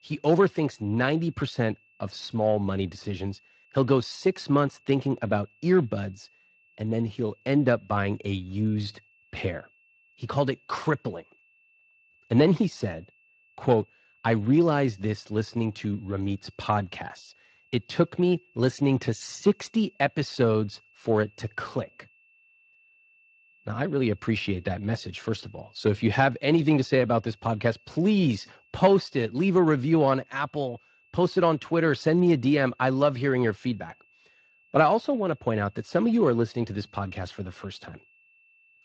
he overthinks 90 percent of small money decisions. He'll go six months thinking about earbuds, and then he'll end up buying a used pair. He called it crippling. And then he said, quote, I realized this listening to Ramit's podcasts. It took me listening to 60 episodes for it to click. Now, I really appreciate that message, first of all. So if you have anything to say about this podcast, please post it. Leave a review on Apple. Post it on Twitter. Send me a DM. I love hearing your feedback. But I also want to point out that some of you are listening to this podcast for the first time.